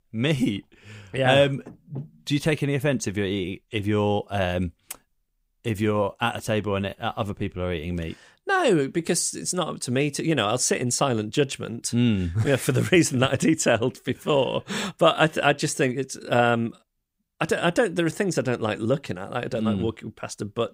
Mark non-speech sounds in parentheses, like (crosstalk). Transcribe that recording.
meat. Yeah. Um, do you take any offence if you're eating, if you're um, if you're at a table and other people are eating meat? no because it's not up to me to you know i'll sit in silent judgment mm. (laughs) you know, for the reason that i detailed before but i th- I just think it's um I don't, I don't there are things i don't like looking at i don't mm. like walking past a